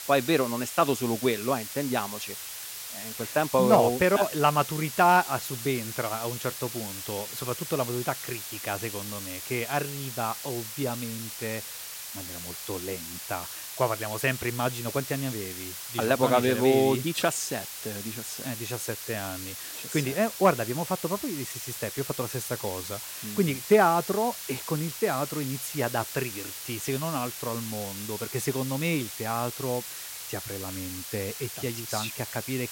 poi è vero non è stato solo quello eh, intendiamoci eh, in quel tempo no ho... però la maturità subentra a un certo punto soprattutto la maturità critica secondo me che arriva ovviamente in maniera molto lenta. Qua parliamo sempre, immagino, quanti anni avevi? 17 All'epoca anni avevo avevi? 17 17. Eh, 17 anni. 17. Quindi, eh, guarda, abbiamo fatto proprio gli stessi step, io ho fatto la stessa cosa. Mm. Quindi teatro e con il teatro inizi ad aprirti, se non altro, al mondo, perché secondo me il teatro ti apre la mente e ti Atticcio. aiuta anche a capire